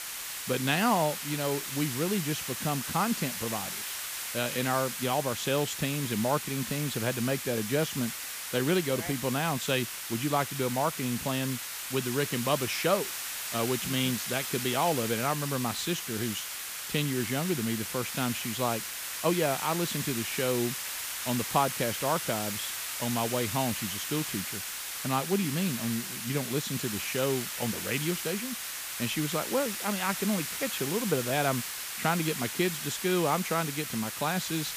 But now, you know, we've really just become content providers. And uh, you know, all of our sales teams and marketing teams have had to make that adjustment. They really go right. to people now and say, Would you like to do a marketing plan with the Rick and Bubba show? Uh, which mm-hmm. means that could be all of it. And I remember my sister, who's 10 years younger than me, the first time she's like, Oh, yeah, I listened to the show on the podcast archives on my way home. She's a school teacher. And i like, What do you mean? You don't listen to the show on the radio station? and she was like well i mean i can only catch a little bit of that i'm trying to get my kids to school i'm trying to get to my classes